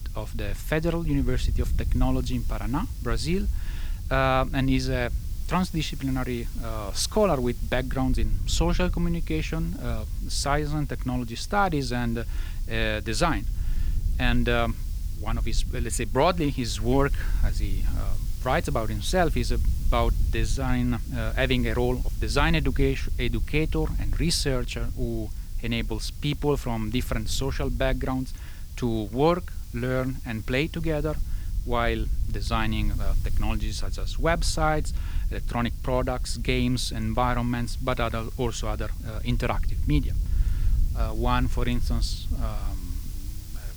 of the federal university of technology in paraná brazil uh, and he's a transdisciplinary uh, scholar with backgrounds in social communication uh, science and technology studies and uh, design and uh, one of his, well, let's say broadly, his work, as he uh, writes about himself, is about design, uh, having a role of design education, educator and researcher who enables people from different social backgrounds to work, learn, and play together while designing uh, technologies such as websites, electronic products, games, environments, but other, also other uh, interactive media. Uh, one, for instance, um,